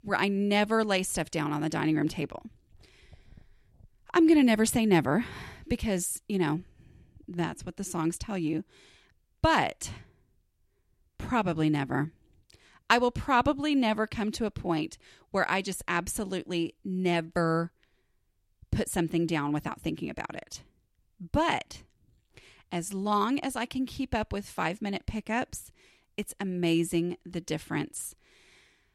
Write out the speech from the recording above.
where I never lay stuff down on the dining room table? I'm going to never say never because, you know, that's what the songs tell you. But probably never. I will probably never come to a point where I just absolutely never put something down without thinking about it. But as long as I can keep up with five minute pickups, it's amazing the difference